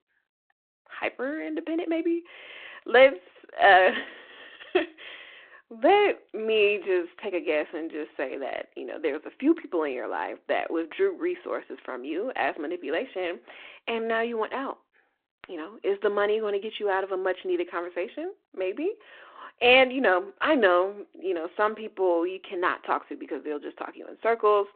hyper independent maybe? Let's uh let me just take a guess and just say that, you know, there's a few people in your life that withdrew resources from you as manipulation and now you want out. You know, is the money gonna get you out of a much needed conversation? Maybe. And you know, I know, you know, some people you cannot talk to because they'll just talk to you in circles.